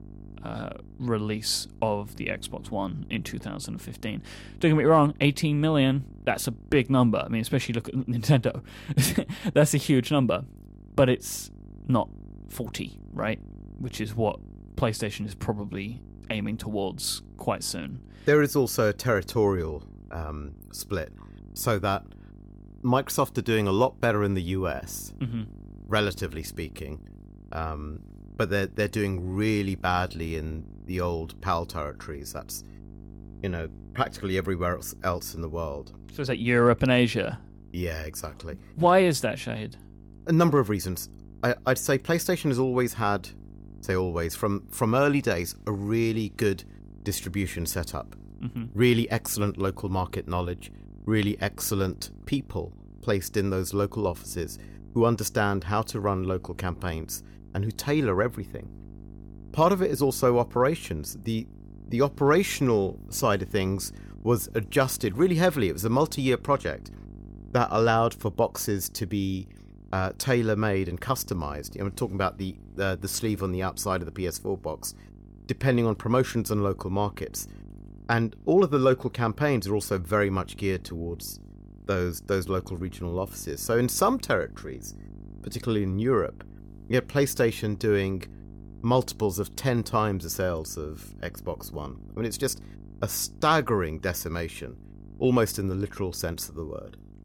Uh, release of the Xbox One in 2015. Don't get me wrong, eighteen million, that's a big number. I mean, especially look at Nintendo. that's a huge number. But it's not forty, right? Which is what PlayStation is probably aiming towards quite soon. There is also a territorial um split. So that Microsoft are doing a lot better in the US, mm-hmm. relatively speaking. Um but they're they're doing really badly in the old PAL territories. That's you know practically everywhere else in the world. So is like Europe and Asia. Yeah, exactly. Why is that, Shahid? A number of reasons. I, I'd say PlayStation has always had, say, always from from early days, a really good distribution setup, mm-hmm. really excellent local market knowledge, really excellent people placed in those local offices who understand how to run local campaigns. And who tailor everything? Part of it is also operations. The, the operational side of things was adjusted really heavily. It was a multi-year project that allowed for boxes to be uh, tailor-made and customized. i you are know, talking about the uh, the sleeve on the outside of the PS4 box, depending on promotions and local markets. And all of the local campaigns are also very much geared towards those those local regional offices. So in some territories, particularly in Europe. Yeah, PlayStation doing multiples of ten times the sales of Xbox One. I mean, it's just a staggering decimation, almost in the literal sense of the word.